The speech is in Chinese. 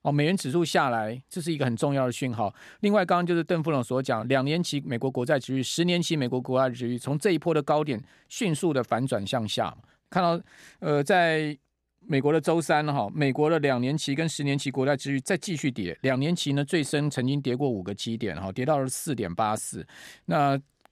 哦，美元指数下来，这是一个很重要的讯号。另外，刚刚就是邓副总所讲，两年期美国国债利率、十年期美国国债利率，从这一波的高点迅速的反转向下嘛。看到，呃，在美国的周三哈，美国的两年期跟十年期国债利率再继续跌，两年期呢最深曾经跌过五个基点，哈，跌到了四点八四。那